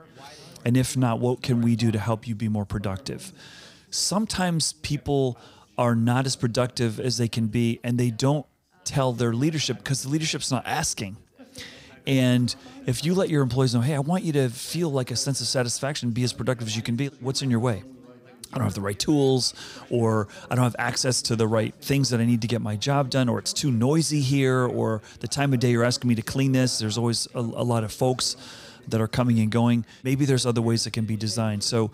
And if not, what can we do to help you be more productive? Sometimes people are not as productive as they can be, and they don't tell their leadership because the leadership's not asking. And if you let your employees know, hey, I want you to feel like a sense of satisfaction, be as productive as you can be, what's in your way? I don't have the right tools, or I don't have access to the right things that I need to get my job done, or it's too noisy here, or the time of day you're asking me to clean this, there's always a, a lot of folks. That are coming and going. Maybe there's other ways that can be designed. So